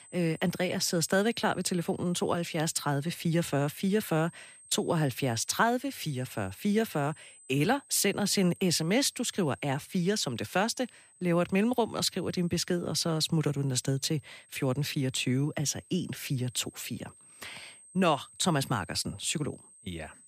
Andreas sidder stadigvæk klar ved telefonen 72 30 44 44, 72 30 44 44, eller sender sin sms, du skriver R4 som det første, laver et mellemrum og skriver din besked, og så smutter du den til 1424, altså 1424. Nå, Thomas Markersen, psykolog. Ja. Yeah.